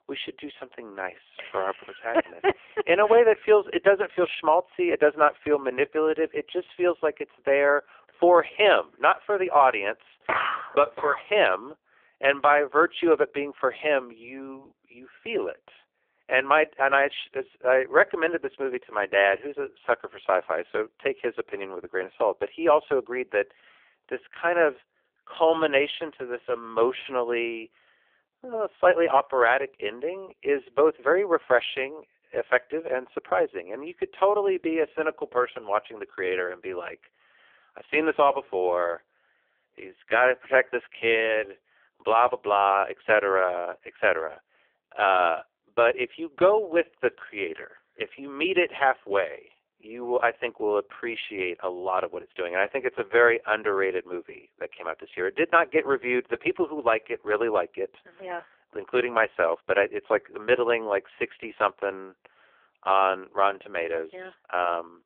we should do something nice for our protagonist in a way that feels it doesn't feel schmaltzy it does not feel manipulative it just feels like it's there for him not for the audience but for him and by virtue of it being for him you you feel it and my and i as i recommended this movie to my dad who's a sucker for sci-fi so take his opinion with a grain of salt but he also agreed that this kind of culmination to this emotionally a slightly operatic ending is both very refreshing effective and surprising and you could totally be a cynical person watching the creator and be like i've seen this all before he's gotta protect this kid blah blah blah etc cetera, etc cetera. Uh, but if you go with the creator if you meet it halfway you will i think will appreciate a lot of what it's doing and i think it's a very underrated movie that came out this year it did not get reviewed the people who like it really like it yeah including myself but I, it's like a middling like 60 something on rotten tomatoes yeah. um